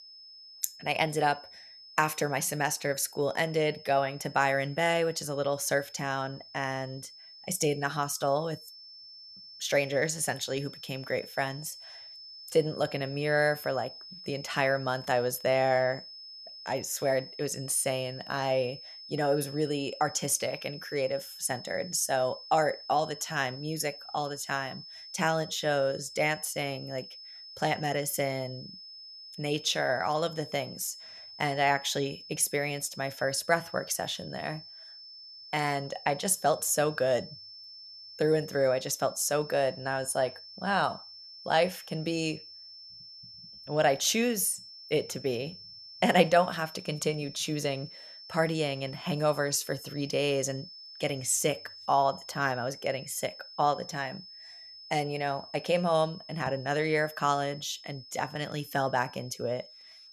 and i ended up after my semester of school ended going to byron bay which is a little surf town and i stayed in a hostel with strangers essentially who became great friends didn't look in a mirror for like the entire month i was there i swear it was insane i you know, it was really artistic and creative centered. So, art all the time, music all the time, talent shows, dancing, like plant medicine, nature, all of the things. And I actually experienced my first breathwork session there. And I just felt so good through and through. I just felt so good. And I was like, wow, life can be what I choose it to be. And I don't have to continue choosing. Partying and hangovers for three days and getting sick all the time. I was getting sick all the time. And, you know, I came home and had another year of college and definitely fell back into it.